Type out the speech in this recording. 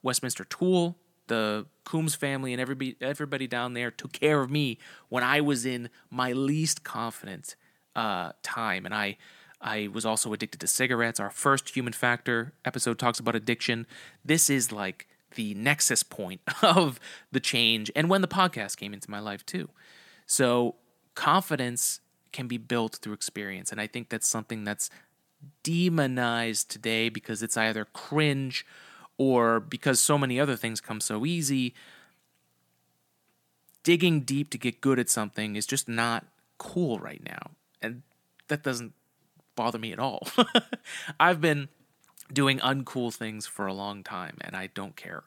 Westminster Tool. The Coombs family and everybody, everybody down there, took care of me when I was in my least confident uh, time, and I, I was also addicted to cigarettes. Our first Human Factor episode talks about addiction. This is like the nexus point of the change, and when the podcast came into my life too, so confidence can be built through experience, and I think that's something that's demonized today because it's either cringe. Or because so many other things come so easy, digging deep to get good at something is just not cool right now. And that doesn't bother me at all. I've been doing uncool things for a long time, and I don't care.